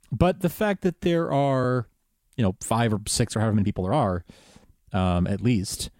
but the fact that there are, you know, five or six or however many people there are, um, at least